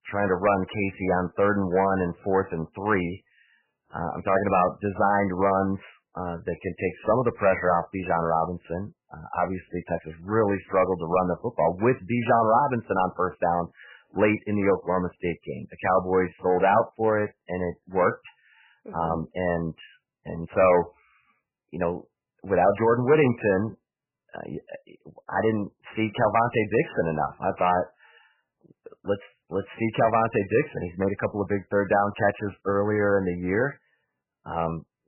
trying to run Casey on third and one and fourth and three. Uh, I'm talking about designed runs uh, that can take some of the pressure off Bijan Robinson. Uh, obviously, Texas really struggled to run the football with Bijan Robinson on first down late in the Oklahoma State game. The Cowboys sold out for it, and it worked. Mm-hmm. Um, and and so, you know, without Jordan Whittington, uh, I didn't see Calvante Dixon enough. I thought let's let's see Calvante Dixon. He's made a couple of big third down catches earlier in the year um